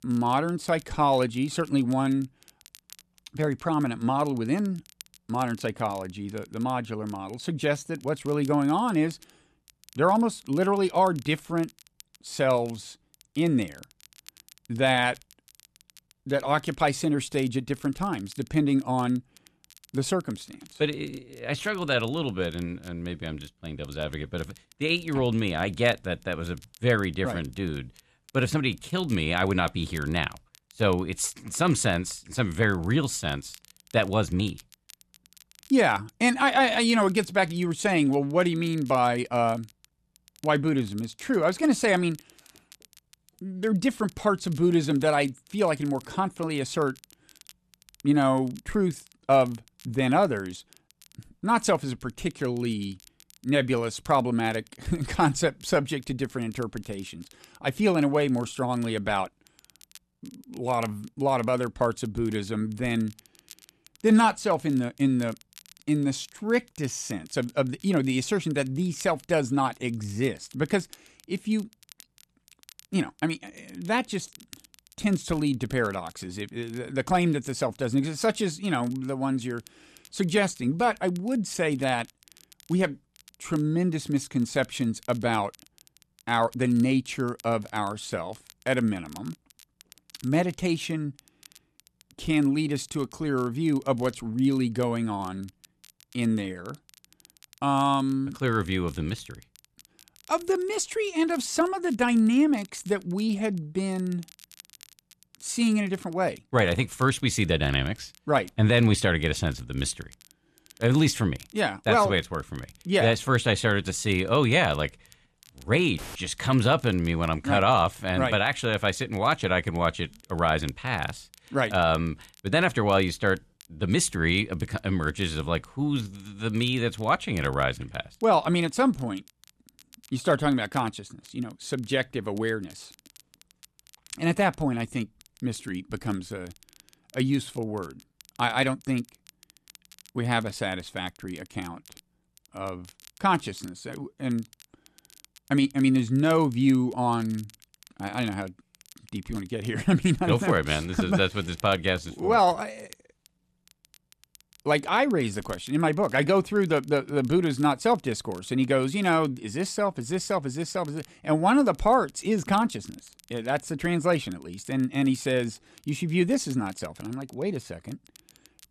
modern psychology, certainly one very prominent model within. Modern psychology, the, the modular model, suggests that what's really going on is there almost literally are different selves in there that that occupy center stage at different times, depending on the circumstance. But I struggle with that a little bit, and, and maybe I am just playing devil's advocate. But if the eight-year-old me, I get that that was a very different right. dude. But if somebody killed me, I would not be here now. So it's in some sense, in some very real sense, that was me. Yeah. And I, I, you know, it gets back to you were saying, well, what do you mean by uh, why Buddhism is true? I was going to say, I mean, there are different parts of Buddhism that I feel I can more confidently assert, you know, truth of than others. Not-self is a particularly nebulous, problematic concept subject to different interpretations. I feel in a way more strongly about a lot of, a lot of other parts of Buddhism than, than not-self in the, in the, in the strictest sense of, of the, you know the assertion that the self does not exist, because if you you know I mean that just tends to lead to paradoxes. If, if the claim that the self doesn't exist, such as you know the ones you're suggesting, but I would say that we have tremendous misconceptions about our the nature of our self, at a minimum. Meditation can lead us to a clearer view of what's really going on in there um clearer view of the mystery of the mystery and of some of the dynamics that we had been seeing in a different way right i think first we see the dynamics right and then we start to get a sense of the mystery at least for me yeah that's well, the way it's worked for me yeah that's first i started to see oh yeah like rage just comes up in me when i'm cut yeah. off and right. but actually if i sit and watch it i can watch it arise and pass right um, but then after a while you start the mystery emerges of like who's the me that's watching it arise and pass. Well, I mean, at some point, you start talking about consciousness, you know, subjective awareness, and at that point, I think mystery becomes a, a useful word. I, I don't think we have a satisfactory account of consciousness, and, and I mean, I mean, there's no view on. I, I don't know how deep you want to get here. I mean, go for it, man. This is but, that's what this podcast is. For. Well. I, like I raise the question in my book. I go through the, the the Buddha's not self discourse, and he goes, you know, is this self? Is this self? Is this self? Is this? And one of the parts is consciousness. That's the translation, at least. And and he says you should view this as not self. And I'm like, wait a second,